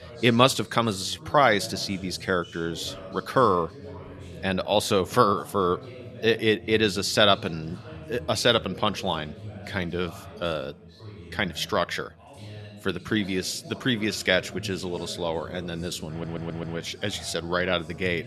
It must have come as a surprise to see these characters recur, and also for for it it, it is a setup and a setup and punchline kind of uh kind of structure for the previous the previous sketch, which is a little slower, and then this one, which as you said, right out of the